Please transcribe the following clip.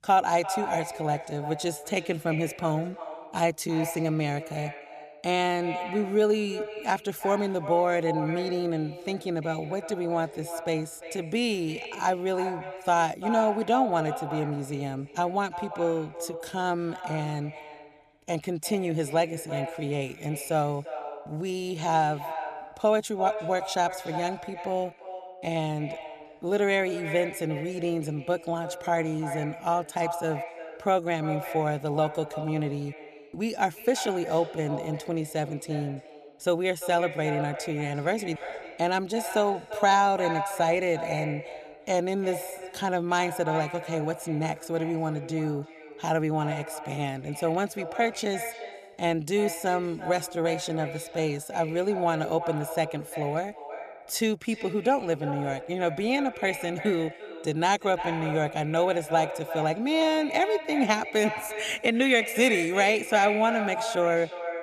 called i2 arts collective which is taken from his poem i2 sing america and we really after forming the board and meeting and thinking about what do we want this space to be i really thought you know we don't want it to be a museum i want people to come and and continue his legacy and create and so we have poetry wo- workshops for young people and literary events and readings and book launch parties and all types of programming for the local community we officially opened in 2017 so we are celebrating our 2 year anniversary and i'm just so proud and excited and and in this kind of mindset of like okay what's next what do we want to do how do we want to expand and so once we purchase and do some restoration of the space i really want to open the second floor to people who don't live in new york you know being a person who did not grow up in new york i know what it's like to feel like man everything happens in new york city right so i want to make sure